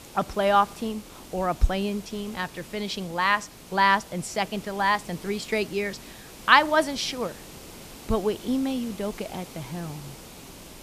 A playoff team or a play in team after finishing last, last, and second to last in three straight years? I wasn't sure. But with Ime Udoka at the helm,